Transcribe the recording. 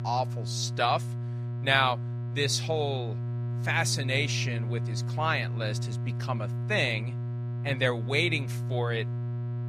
awful stuff. Now, this whole fascination with his client list has become a thing, and they're waiting for it